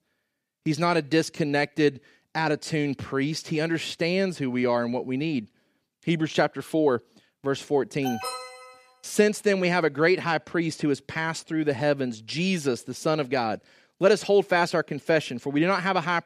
He's not a disconnected, out of tune priest. He understands who we are and what we need. Hebrews chapter 4 verse 14. Since then we have a great high priest who has passed through the heavens, Jesus, the son of God. Let us hold fast our confession, for we do not have a high